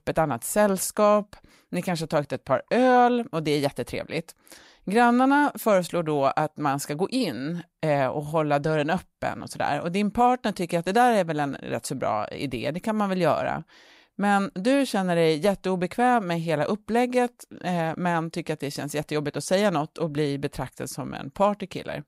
ett annat sällskap. Ni kanske har tagit ett par öl och det är jättetrevligt. Grannarna föreslår då att man ska gå in eh, och hålla dörren öppen och sådär Och din partner tycker att det där är väl en rätt så bra idé, det kan man väl göra. Men du känner dig jätteobekväm med hela upplägget men tycker att det känns jättejobbigt att säga något och bli betraktad som en partykiller.